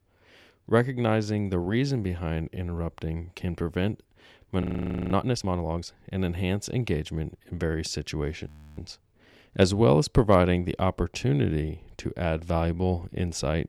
Recognizing the reason behind interrupting can prevent monotonous monologues and enhance engagement in various situations, as well as providing the opportunity to add valuable insight.